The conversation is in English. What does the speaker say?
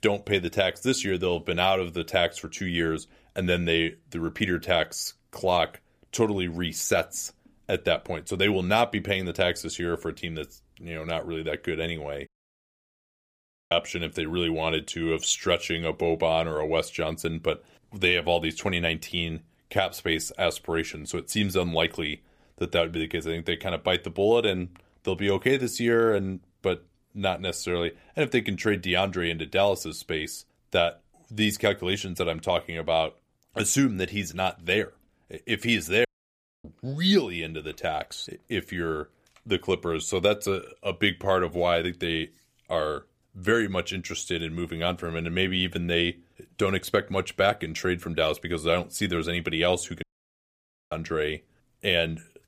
don't pay the tax this year they'll have been out of the tax for two years and then they the repeater tax clock totally resets at that point so they will not be paying the tax this year for a team that's you know not really that good anyway option if they really wanted to of stretching a Boban or a Wes Johnson, but they have all these 2019 cap space aspirations. So it seems unlikely that that would be the case. I think they kind of bite the bullet and they'll be okay this year, and but not necessarily. And if they can trade DeAndre into Dallas's space, that these calculations that I'm talking about assume that he's not there. If he's there, really into the tax if you're the Clippers. So that's a, a big part of why I think they. Are very much interested in moving on from him, and maybe even they don't expect much back in trade from Dallas because I don't see there's anybody else who can DeAndre and